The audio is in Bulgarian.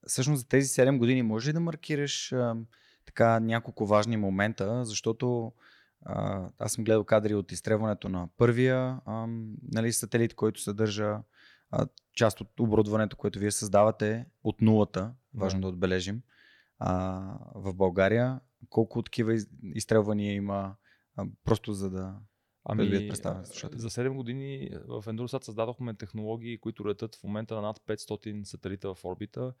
Същност за тези 7 години може ли да маркираш така няколко важни момента, защото аз съм гледал кадри от изстрелването на първия а, нали, сателит, който съдържа а, част от оборудването, което вие създавате от нулата, важно mm-hmm. да, отбележим, а, в България. Колко откива изстрелвания има а, просто за да. Ами, да вие да За 7 години в EnduroSat създадохме технологии, които летат в момента на над 500 сателита в орбита.